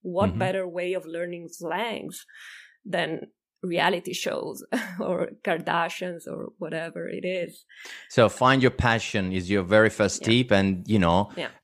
what mm-hmm. better way of learning slangs than reality shows or kardashians or whatever it is so find your passion is your very first step yeah. and you know